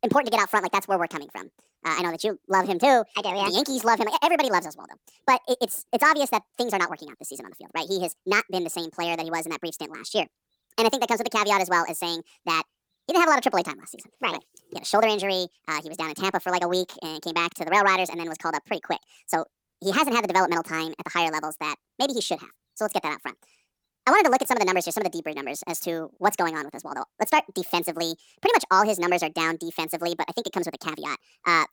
Important to get out front, like that's where we're coming from. Uh, I know that you love him too. I do, yeah. The Yankees love him. Like, everybody loves well, Oswaldo. But it, it's it's obvious that things are not working out this season on the field, right? He has not been the same player that he was in that brief stint last year. And I think that comes with the caveat as well as saying that he didn't have a lot of triple A time last season. Right. right. He had a shoulder injury. Uh, he was down in Tampa for like a week and came back to the Rail Riders and then was called up pretty quick. So he hasn't had the developmental time at the higher levels that maybe he should have. So let's get that out front. I wanted to look at some of the numbers here, some of the deeper numbers as to what's going on with us, Waldo. Let's start defensively. Pretty much all his numbers are down defensively, but I think it comes with a caveat. Uh,